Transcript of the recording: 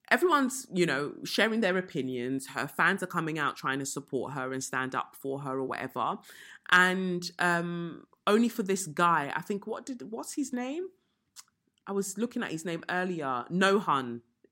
everyone's you know sharing their opinions her fans are coming out trying to support her and stand up for her or whatever and um, only for this guy i think what did what's his name I was looking at his name earlier Nohan